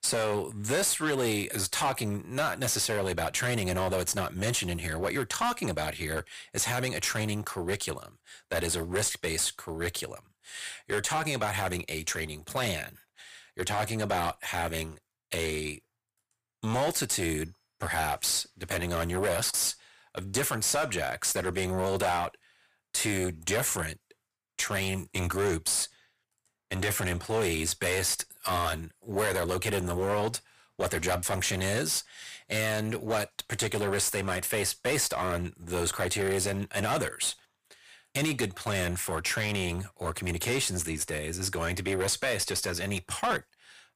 So this really is talking not necessarily about training and although it's not mentioned in here what you're talking about here is having a training curriculum that is a risk-based curriculum. You're talking about having a training plan you're talking about having a multitude, perhaps, depending on your risks, of different subjects that are being rolled out to different training groups and different employees based on where they're located in the world, what their job function is, and what particular risks they might face based on those criteria and, and others. Any good plan for training or communications these days is going to be risk based, just as any part